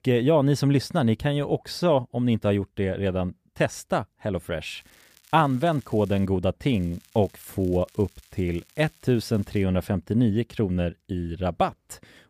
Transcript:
eh, ja, ni som lyssnar, ni kan ju också, om ni inte har gjort det redan, testa HelloFresh. Använd koden goda ting och få upp till 1359 kronor i rabatt